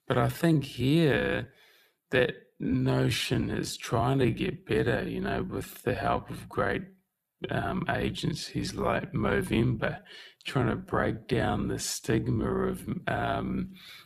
but I think here that notion is trying to get better. You know, with the help of great um, agencies like Movember, trying to break down the stigma of um,